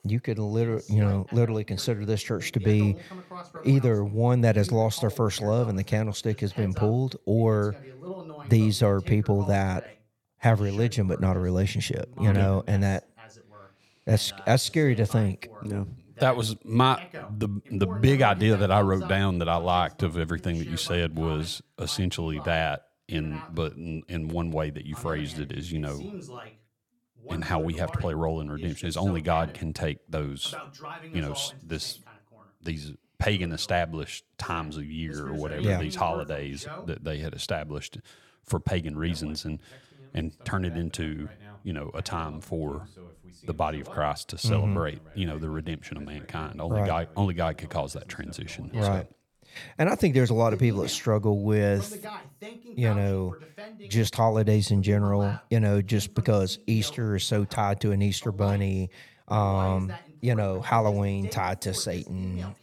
you could literally, you know, literally consider this church to be. Either one that has lost their first love and the candlestick has been pulled, or these are people that have religion but not a relationship. You know, yeah. and that that's that's scary to think. You no, know? that was my the the big idea that I wrote down that I liked of everything that you said was essentially that in but in, in one way that you phrased it is you know, and how we have to play a role in redemption is only God can take those you know this these pagan established times of year or whatever yeah. these holidays that they had established for pagan reasons and and turn it into you know a time for the body of Christ to celebrate mm-hmm. you know the redemption of mankind only right. god only god could cause that transition right so. and i think there's a lot of people that struggle with you know just holidays in general you know just because easter is so tied to an easter bunny um you know halloween tied to satan